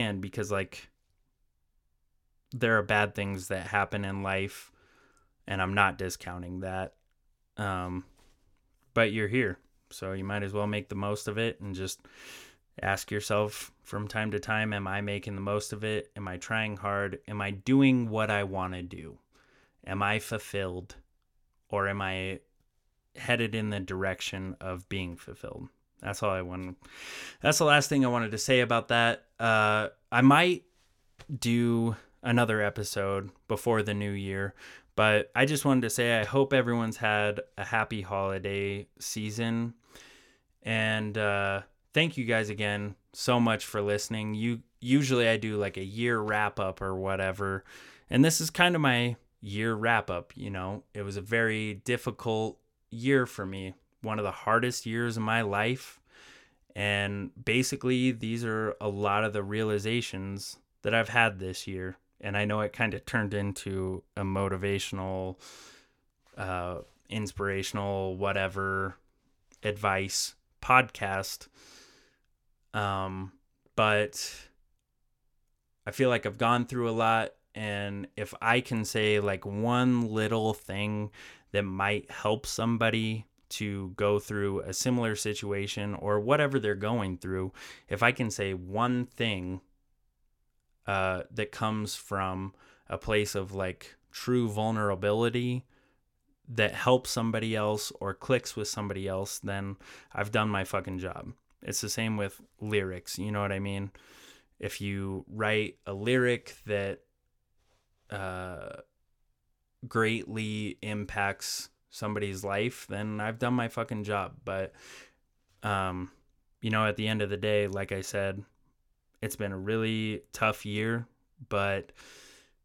because like there are bad things that happen in life. And I'm not discounting that, um, but you're here, so you might as well make the most of it. And just ask yourself from time to time: Am I making the most of it? Am I trying hard? Am I doing what I want to do? Am I fulfilled, or am I headed in the direction of being fulfilled? That's all I want. That's the last thing I wanted to say about that. Uh, I might do another episode before the new year but i just wanted to say i hope everyone's had a happy holiday season and uh, thank you guys again so much for listening you usually i do like a year wrap-up or whatever and this is kind of my year wrap-up you know it was a very difficult year for me one of the hardest years of my life and basically these are a lot of the realizations that i've had this year and I know it kind of turned into a motivational, uh, inspirational, whatever advice podcast. Um, but I feel like I've gone through a lot. And if I can say like one little thing that might help somebody to go through a similar situation or whatever they're going through, if I can say one thing, uh, that comes from a place of like true vulnerability that helps somebody else or clicks with somebody else then i've done my fucking job it's the same with lyrics you know what i mean if you write a lyric that uh greatly impacts somebody's life then i've done my fucking job but um you know at the end of the day like i said it's been a really tough year, but